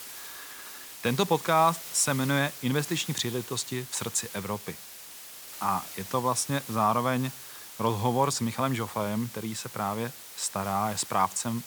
Tento podcast se menuje Investiční příležitosti v srdci Evropy. A je to vlastně zároveň rozhovor s Michalem Žofajem, který se právě stará, je správcem